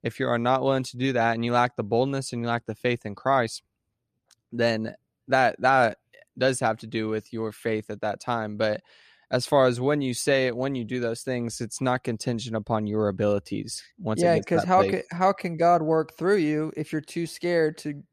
if you're not willing to do that, and you lack the boldness and you lack the faith in Christ, then that that does have to do with your faith at that time. But as far as when you say it, when you do those things, it's not contingent upon your abilities. Once, yeah, because how can, how can God work through you if you're too scared to